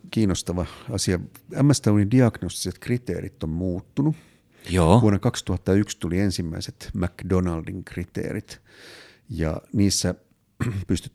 kiinnostava asia. MS diagnostiset kriteerit on muuttunut. Joo. Vuonna 2001 tuli ensimmäiset McDonaldin kriteerit, ja niissä